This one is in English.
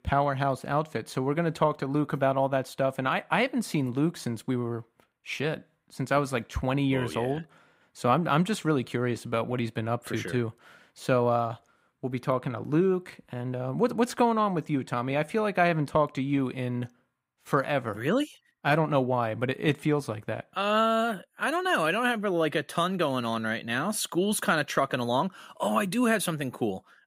powerhouse outfit." So we're going to talk to Luke about all that stuff. And I, I, haven't seen Luke since we were shit since I was like twenty years oh, yeah. old. So I'm, I'm just really curious about what he's been up For to sure. too. So uh, we'll be talking to Luke. And uh, what, what's going on with you, Tommy? I feel like I haven't talked to you in forever. Really. I don't know why, but it, it feels like that. Uh, I don't know. I don't have like a ton going on right now. School's kind of trucking along. Oh, I do have something cool.